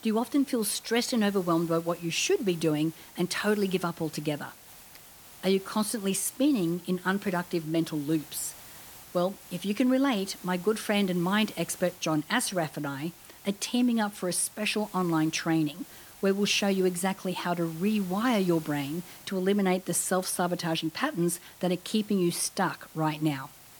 Do you often feel stressed and overwhelmed by what you should be doing and totally give up altogether? Are you constantly spinning in unproductive mental loops? well if you can relate my good friend and mind expert john assaraf and i are teaming up for a special online training where we'll show you exactly how to rewire your brain to eliminate the self-sabotaging patterns that are keeping you stuck right now